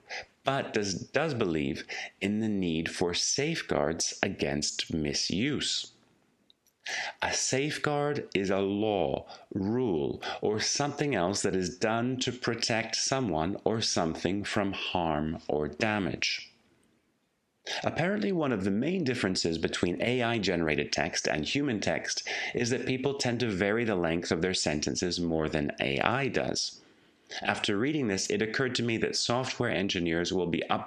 but does, does believe in the need for safeguards against misuse. A safeguard is a law. Rule or something else that is done to protect someone or something from harm or damage. Apparently, one of the main differences between AI generated text and human text is that people tend to vary the length of their sentences more than AI does. After reading this, it occurred to me that software engineers will be